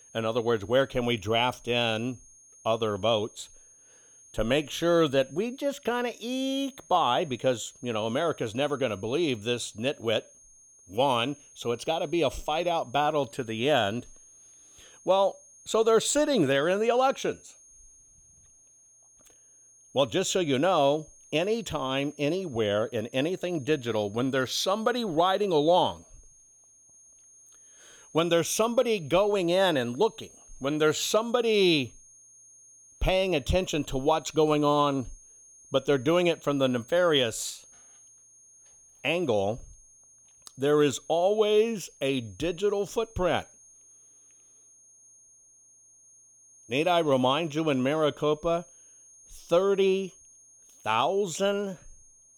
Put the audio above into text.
In other words, where can we draft in other votes to make sure that we just kind of eek by? Because, you know, America's never going to believe this nitwit won. So it's got to be a fight out battle to the end. Well, so they're sitting there in the elections. Well, just so you know, anytime, anywhere, in anything digital, when there's somebody riding along, when there's somebody going in and looking, when there's somebody paying attention to what's going on, but they're doing it from the nefarious angle, there is always a digital footprint. Need I remind you in Maricopa? 30,000